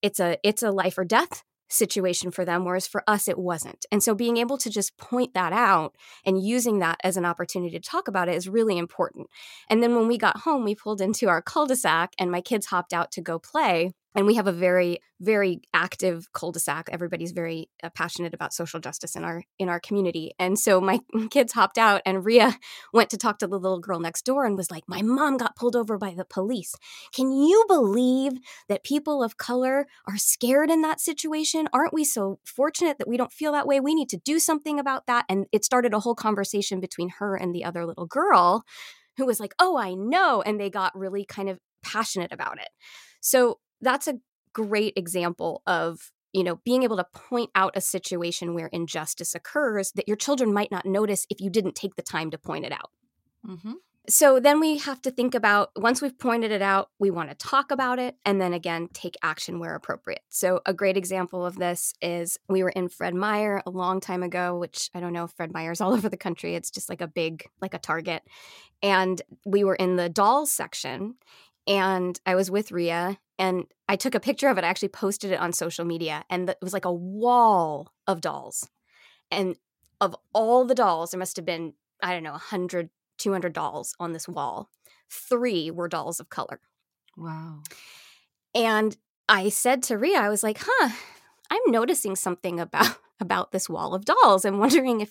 it's a it's a life or death Situation for them, whereas for us it wasn't. And so being able to just point that out and using that as an opportunity to talk about it is really important. And then when we got home, we pulled into our cul de sac and my kids hopped out to go play. And we have a very, very active cul-de-sac. Everybody's very uh, passionate about social justice in our in our community. And so my kids hopped out, and Ria went to talk to the little girl next door, and was like, "My mom got pulled over by the police. Can you believe that people of color are scared in that situation? Aren't we so fortunate that we don't feel that way? We need to do something about that." And it started a whole conversation between her and the other little girl, who was like, "Oh, I know." And they got really kind of passionate about it. So. That's a great example of you know being able to point out a situation where injustice occurs that your children might not notice if you didn't take the time to point it out. Mm-hmm. So then we have to think about once we've pointed it out, we want to talk about it and then again take action where appropriate. So a great example of this is we were in Fred Meyer a long time ago, which I don't know if Fred Meyer's all over the country. It's just like a big like a Target, and we were in the doll section. And I was with Ria, and I took a picture of it. I actually posted it on social media and it was like a wall of dolls. And of all the dolls, there must have been, I don't know, 100, 200 dolls on this wall, three were dolls of color. Wow. And I said to Rhea, I was like, huh, I'm noticing something about, about this wall of dolls. I'm wondering